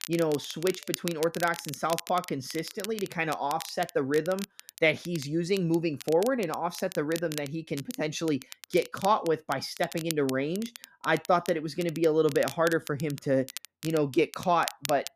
you know, switch between Orthodox and Southpaw consistently to kind of offset the rhythm. That he's using moving forward and offset the rhythm that he can potentially get caught with by stepping into range. I thought that it was going to be a little bit harder for him to, you know, get caught, but,